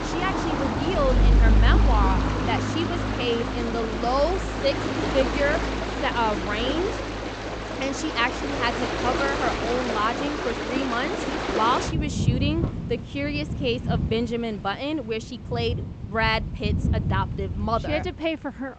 she actually revealed in her memoir that she was paid in the low six figure se- uh, range. And she actually had to cover her own lodging for three months while she was shooting The Curious Case of Benjamin Button, where she played Brad Pitt's adoptive mother. She had to pay for her